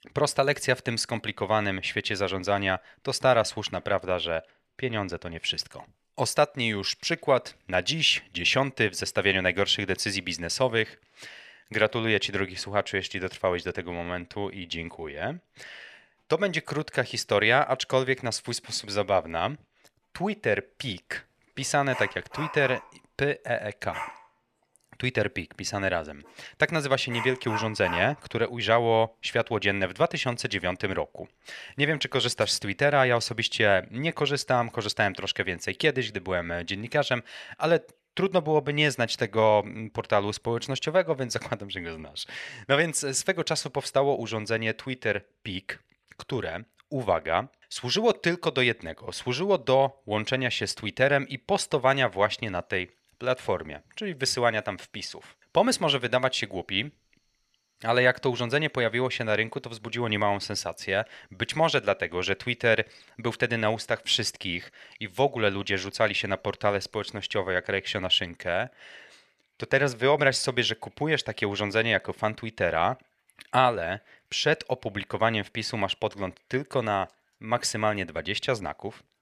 Prosta lekcja w tym skomplikowanym świecie zarządzania to stara, słuszna prawda, że pieniądze to nie wszystko. Ostatni, już przykład na dziś, dziesiąty w zestawieniu najgorszych decyzji biznesowych. Gratuluję ci, drogi słuchaczu, jeśli dotrwałeś do tego momentu i dziękuję. To będzie krótka historia, aczkolwiek na swój sposób zabawna. Twitter Peak, pisane tak jak Twitter p e Twitter Peak, pisane razem. Tak nazywa się niewielkie urządzenie, które ujrzało światło dzienne w 2009 roku. Nie wiem, czy korzystasz z Twittera. Ja osobiście nie korzystam. Korzystałem troszkę więcej kiedyś, gdy byłem dziennikarzem. Ale trudno byłoby nie znać tego portalu społecznościowego, więc zakładam, że go znasz. No więc swego czasu powstało urządzenie Twitter Peak. Które, uwaga, służyło tylko do jednego. Służyło do łączenia się z Twitterem i postowania właśnie na tej platformie, czyli wysyłania tam wpisów. Pomysł może wydawać się głupi, ale jak to urządzenie pojawiło się na rynku, to wzbudziło niemałą sensację. Być może dlatego, że Twitter był wtedy na ustach wszystkich i w ogóle ludzie rzucali się na portale społecznościowe, jak reakcja na szynkę. To teraz wyobraź sobie, że kupujesz takie urządzenie jako fan Twittera. Ale przed opublikowaniem wpisu masz podgląd tylko na maksymalnie 20 znaków,